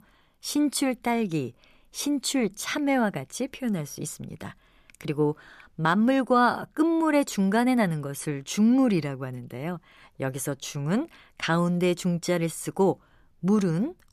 신출딸기, 신출참외와 같이 표현할 수 있습니다. 그리고 만물과 끝물의 중간에 나는 것을 중물이라고 하는데요. 여기서 중은 가운데 중자를 쓰고 물은